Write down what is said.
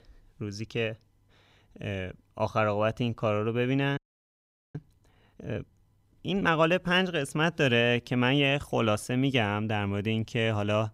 روزی که آخر آقایت این کارا رو ببینن این مقاله پنج قسمت داره که من یه خلاصه میگم در مورد اینکه حالا